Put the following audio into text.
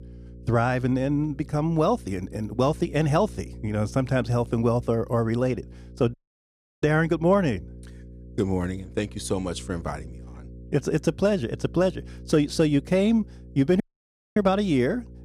thrive and then become wealthy and, and wealthy and healthy, you know, sometimes health and wealth are, are related. So Darren, good morning. Good morning. And thank you so much for inviting me on. It's, it's a pleasure. It's a pleasure. So, so you came, you've been here about a year.